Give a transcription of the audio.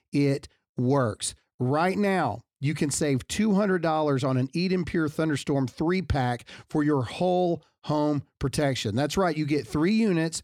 it works. Right now, you can save $200 on an Eden Pure Thunderstorm three pack for your whole home protection. That's right, you get three units